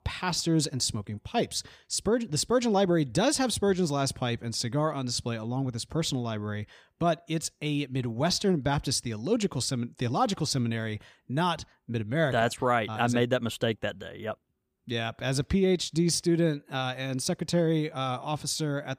pastors and smoking pipes. Spurge- the Spurgeon Library does have Spurgeon's last pipe and cigar on display, along with his personal library. But it's a Midwestern Baptist Theological Sem- Theological Seminary, not Mid America. That's right. Uh, I made it- that mistake that day. Yep." Yeah, as a PhD student uh, and secretary uh, officer at